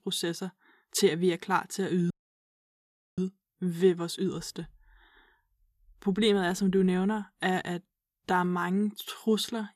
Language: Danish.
processer til, at vi er klar til at yde ved vores yderste. Problemet er, som du nævner, er, at der er mange trusler